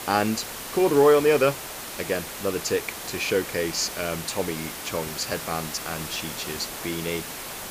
And corduroy on the other. Again, another tick to showcase um, Tommy Chong's headband and Cheech's beanie